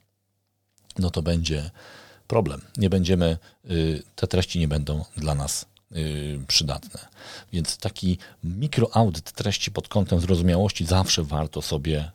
no to będzie problem. Nie będziemy y, te treści nie będą dla nas. Przydatne. Więc taki mikroaudyt treści pod kątem zrozumiałości zawsze warto sobie